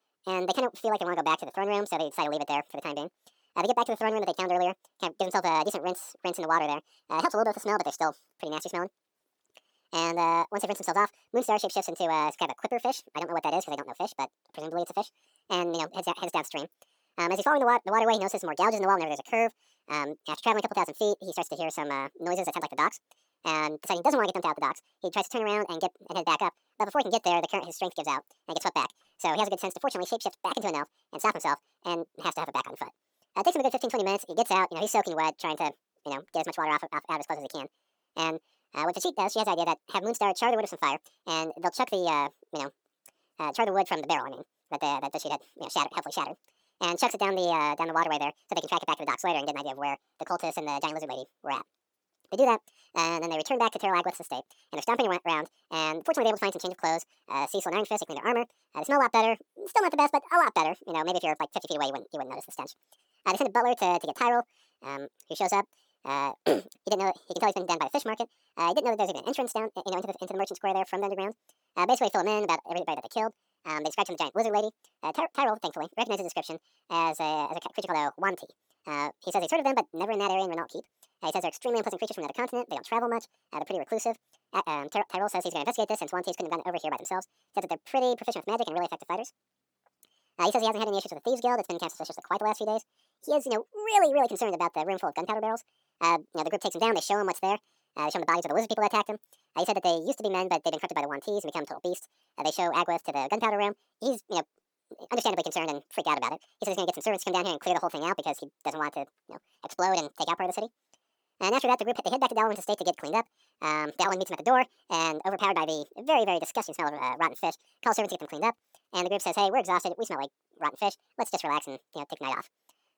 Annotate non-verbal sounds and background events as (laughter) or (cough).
And they kind of feel like they want to go back to the throne room, so they decide to leave it there for the time being. Uh, they get back to the throne room that they'd found earlier, kind of gives themselves a decent rinse, rinse in the water there. Uh, it helps a little bit with the smell, but they're still pretty nasty smelling. And uh, once they've rinsed themselves off, Moonstar shape shifts into uh, some kind of a quipper fish. I don't know what that is because I don't know fish, but presumably it's a fish. And, you know, heads, down, heads downstream. Um, as he's following the water, the waterway, he notices some more gouges in the wall whenever there's a curve. Um, after traveling a couple thousand feet, he starts to hear some uh, noises that sound like the docks. Um, deciding he doesn't want to get dumped out of the docks, he tries to turn around and get and head back up. But before he can get there, the current his strength gives out and he gets swept back. So he has a good sense to fortunately shapeshift back into an elf and stop himself, and has to have it back on foot. Uh, it takes him a good 15-20 minutes, he gets out, you know, he's soaking wet, trying to, you know, get as much water off, of, off out of his clothes as he can. And uh, what Fachit does, she has the idea that have Moonstar char the wood with some fire, and they'll chuck the, uh, you know, uh, char the wood from the barrel, I mean. That the fish sheet had, you know, helpfully shattered, shattered, and chucks it down the uh, down the waterway there, so they can track it back to the docks later and get an idea of where the cultists and the giant lizard lady were at. They do that, uh, and then they return back to Agwith's estate, and they're stomping around. And fortunately, they're able to find some change of clothes. Uh, Cecil and Iron Fist they clean their armor. Uh, they smell a lot better. Still not the best, but a lot better. You know, maybe if you're like 50 feet away, you wouldn't you wouldn't notice the stench. Uh, they send a butler to, to get Tyrell, um, who shows up. Uh, (clears throat) he didn't know he can tell he's been down by the fish market. Uh, he didn't know that there's even an entrance down you know into the into the merchant square there from the underground. Uh, basically, they fill him in about everybody that they killed. Um, they describe to him the giant lizard lady. Uh, Ty- Tyrell, thankfully recognizes the description. As a, as a creature called a Wanti. Uh, he says he's heard of them, but never in that area in Renault Keep. Uh, he says they're extremely unpleasant creatures from another continent. They don't travel much. Uh, they're pretty reclusive. Uh, um, Ty- Tyrol says he's going to investigate this since Wanti's couldn't have gotten it over here by themselves. He says that they're pretty proficient with magic and really effective fighters. Uh, he says he hasn't had any issues with the Thieves Guild. It's been kind of suspicious for quite the last few days he is you know really really concerned about the room full of gunpowder barrels uh, you know the group takes him down they show him what's there uh, they show him the bodies of the lizard people that attacked him uh, he said that they used to be men but they've been corrupted by the wantees and become total beasts uh, they show agwith to the gunpowder room he's you know understandably concerned and freaked out about it he said he's going to get some servants to come down here and clear the whole thing out because he doesn't want to Explode and take out part of the city, and after that, the group they head back to Dalwin's estate to get cleaned up. Um, Dalwin meets him at the door, and overpowered by the very, very disgusting smell of uh, rotten fish, calls servants to get them cleaned up. And the group says, "Hey, we're exhausted. We smell like rotten fish. Let's just relax and you know take the night off."